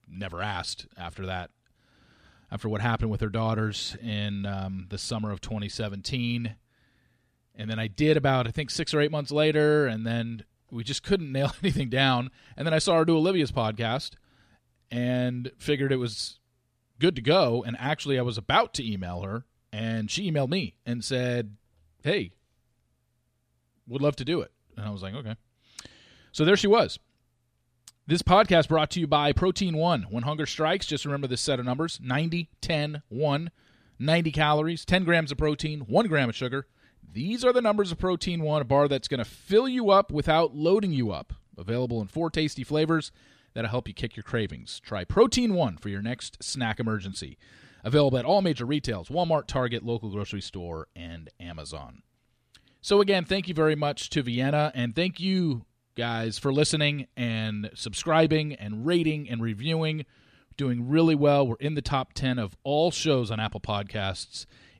never asked after that. After what happened with her daughters in um, the summer of 2017, and then I did about I think six or eight months later, and then we just couldn't nail anything down. And then I saw her do Olivia's podcast, and figured it was good to go. And actually, I was about to email her, and she emailed me and said, "Hey, would love to do it." And I was like, "Okay." So there she was. This podcast brought to you by Protein One. When hunger strikes, just remember this set of numbers 90, 10, 1, 90 calories, 10 grams of protein, 1 gram of sugar. These are the numbers of Protein One, a bar that's going to fill you up without loading you up. Available in four tasty flavors that'll help you kick your cravings. Try Protein One for your next snack emergency. Available at all major retails Walmart, Target, local grocery store, and Amazon. So, again, thank you very much to Vienna, and thank you. Guys, for listening and subscribing and rating and reviewing, doing really well. We're in the top 10 of all shows on Apple Podcasts